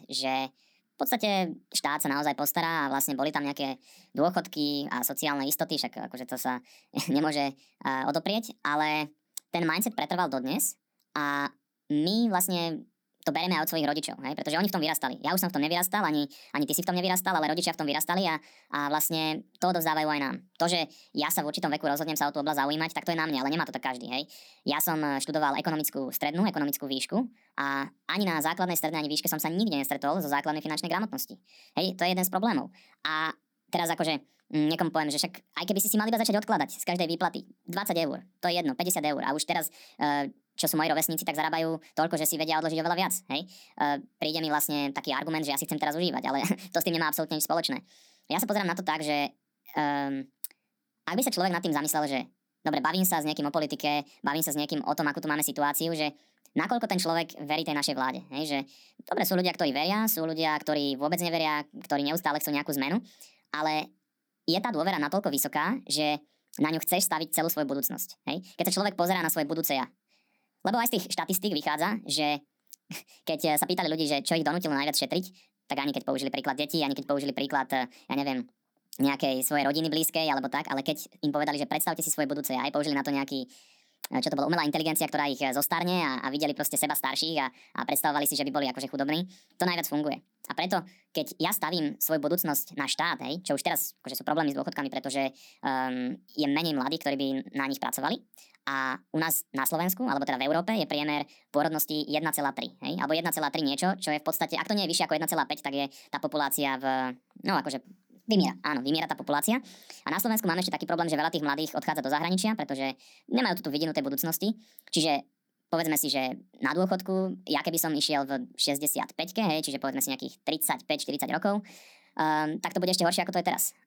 že v podstate štát sa naozaj postará a vlastne boli tam nejaké dôchodky a sociálne istoty, však akože to sa nemôže odoprieť, ale ten mindset pretrval dodnes a my vlastne to bereme aj od svojich rodičov, hej? pretože oni v tom vyrastali. Ja už som v tom nevyrastal, ani, ani ty si v tom nevyrastal, ale rodičia v tom vyrastali a, a vlastne to odovzdávajú aj nám. To, že ja sa v určitom veku rozhodnem sa o tú oblasť zaujímať, tak to je na mne, ale nemá to tak každý. Hej? Ja som študoval ekonomickú strednú, ekonomickú výšku a ani na základnej strednej ani výške som sa nikde nestretol zo základnej finančnej gramotnosti. Hej? To je jeden z problémov. A teraz akože niekomu poviem, že však aj keby si si mali iba začať odkladať z každej výplaty 20 eur, to je jedno, 50 eur. A už teraz, čo sú moji rovesníci, tak zarabajú toľko, že si vedia odložiť oveľa viac. Hej? Príde mi vlastne taký argument, že ja si chcem teraz užívať, ale to s tým nemá absolútne nič spoločné. Ja sa pozerám na to tak, že ak by sa človek nad tým zamyslel, že dobre, bavím sa s niekým o politike, bavím sa s niekým o tom, akú tu máme situáciu, že nakoľko ten človek verí tej našej vláde. Hej, že Dobre, sú ľudia, ktorí veria, sú ľudia, ktorí vôbec neveria, ktorí neustále chcú nejakú zmenu, ale je tá dôvera natoľko vysoká, že na ňu chceš staviť celú svoju budúcnosť. Hej? Keď sa človek pozerá na svoje budúce ja, lebo aj z tých štatistík vychádza, že keď sa pýtali ľudí, že čo ich donútilo najviac šetriť, tak ani keď použili príklad detí, ani keď použili príklad, ja neviem nejakej svojej rodiny blízkej alebo tak, ale keď im povedali že predstavte si svoje budúce a aj použili na to nejaký čo to bolo, umelá inteligencia, ktorá ich zostarne a, a videli proste seba starších a, a predstavovali si, že by boli akože chudobní to najviac funguje. A preto keď ja stavím svoju budúcnosť na štát, hej, čo už teraz akože sú problémy s dôchodkami, pretože um, je menej mladých, ktorí by na nich pracovali a u nás na Slovensku, alebo teda v Európe je priemer pôrodnosti 1,3, alebo 1,3 niečo, čo je v podstate ak to nie je vyššie ako 1,5, tak je tá populácia v no akože... Vymiera. Áno, vymiera tá populácia a na Slovensku máme ešte taký problém, že veľa tých mladých odchádza do zahraničia, pretože nemajú tu tú vidinu tej budúcnosti, čiže povedzme si, že na dôchodku, ja keby som išiel v 65, čiže povedzme si nejakých 35-40 rokov, um, tak to bude ešte horšie, ako to je teraz.